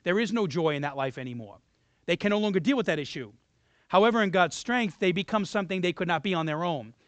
there is no joy in that life anymore they can no longer deal with that issue However, in God's strength, they become something they could not be on their own.